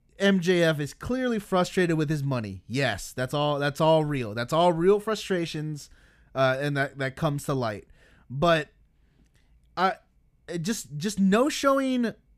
m.j.f is clearly frustrated with his money yes that's all that's all real that's all real frustrations uh, and that that comes to light but i it just just no showing